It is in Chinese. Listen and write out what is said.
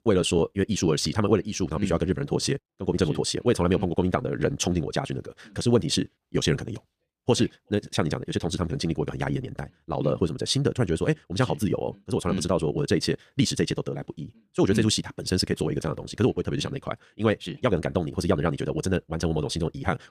为了说因为艺术而死，他们为了艺术然后必须要跟日本人妥协、嗯，跟国民政府妥协。我也从来没有碰过国民党的人冲进我家去那个、嗯。可是问题是，有些人可能有，或是那像你讲的，有些同事他们可能经历过一个很压抑的年代，老了、嗯、或者什么的，新的突然觉得说，哎、欸，我们现在好自由哦。是可是我从来不知道说我的这一切历、嗯、史这一切都得来不易。所以我觉得这出戏它本身是可以作为一个这样的东西，嗯、可是我不会特别去想那一块、嗯，因为是要给人感动你，或是要能让你觉得我真的完成我某种心中的遗憾